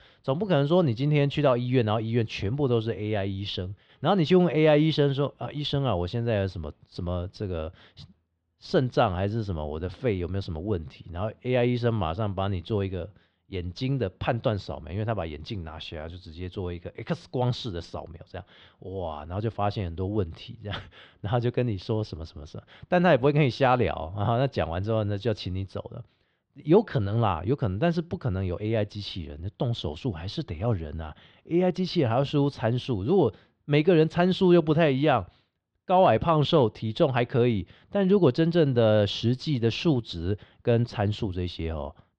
。总不可能说你今天去到医院，然后医院全部都是 AI 医生，然后你去问 AI 医生说啊，医生啊，我现在有什么什么这个肾脏还是什么，我的肺有没有什么问题？然后 AI 医生马上帮你做一个。眼睛的判断扫描，因为他把眼镜拿下，就直接做一个 X 光式的扫描，这样哇，然后就发现很多问题，这样，然后就跟你说什么什么什么，但他也不会跟你瞎聊啊。那讲完之后，那就要请你走了，有可能啦，有可能，但是不可能有 AI 机器人动手术，还是得要人啊。AI 机器人还要输入参数，如果每个人参数又不太一样，高矮胖瘦、体重还可以，但如果真正的实际的数值跟参数这些哦。